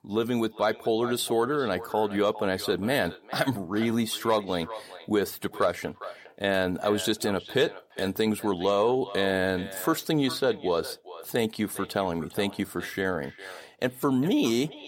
living with bipolar disorder, and I called you up and I said, Man, I'm really struggling with depression. And I was just in a pit, and things were low. And the first thing you said was, Thank you for telling me. Thank you for sharing. And for me,